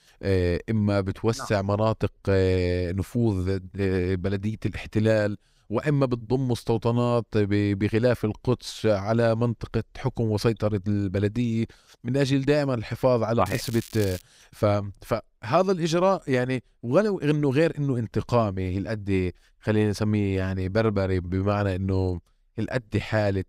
اما بتوسع مناطق نفوذ بلديه الاحتلال واما بتضم مستوطنات بغلاف القدس على منطقه حكم وسيطره البلديه من اجل دائما الحفاظ على حسبة نسبه فهذا الاجراء يعني ولو انه غير انه انتقامي الأدي خلينا نسميه يعني بربري بمعنى انه الأدي